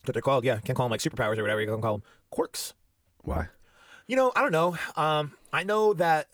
what they're called, yeah. Can't call them like superpowers or whatever. You can call them quirks. Why, you know, I don't know. Um, I know that